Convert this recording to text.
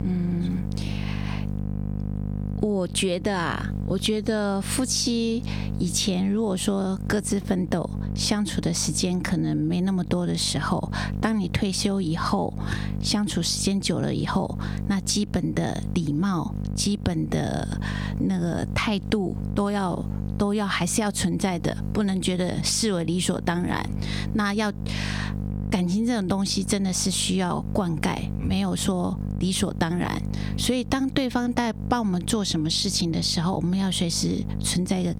，我觉得啊，我觉得夫妻以前如果说各自奋斗。相处的时间可能没那么多的时候，当你退休以后，相处时间久了以后，那基本的礼貌、基本的那个态度都要都要还是要存在的，不能觉得视为理所当然。那要感情这种东西真的是需要灌溉，没有说理所当然。所以，当对方在帮我们做什么事情的时候，我们要随时存在一个